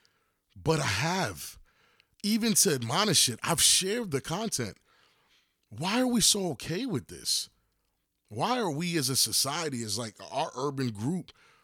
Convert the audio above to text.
but i have even to admonish it, I've shared the content. Why are we so okay with this? Why are we as a society, as like our urban group,